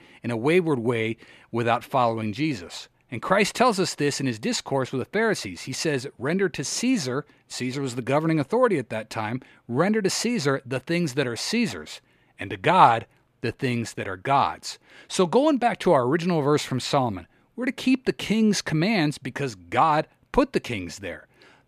in a wayward way without following Jesus. And Christ tells us this in his discourse with the Pharisees. He says, Render to Caesar, Caesar was the governing authority at that time, render to Caesar the things that are Caesar's, and to God the things that are God's. So, going back to our original verse from Solomon, we're to keep the king's commands because God put the kings there.